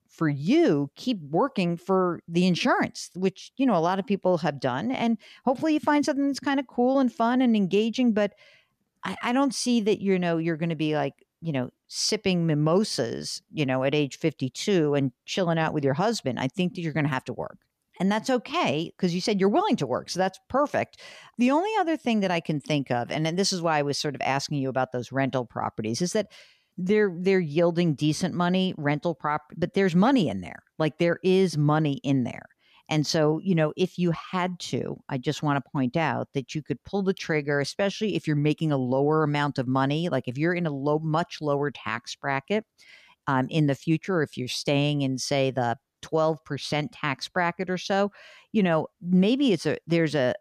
for you keep working for the insurance, which, you know, a lot of people have done. And hopefully you find something that's kind of cool and fun and engaging. But I, I don't see that, you know, you're going to be like, you know, sipping mimosas, you know, at age 52 and chilling out with your husband. I think that you're going to have to work. And that's okay because you said you're willing to work. So that's perfect. The only other thing that I can think of, and then this is why I was sort of asking you about those rental properties, is that they're they're yielding decent money, rental prop. but there's money in there. Like there is money in there. And so, you know, if you had to, I just want to point out that you could pull the trigger, especially if you're making a lower amount of money, like if you're in a low, much lower tax bracket um, in the future, if you're staying in, say, the 12% tax bracket or so. You know, maybe it's a there's a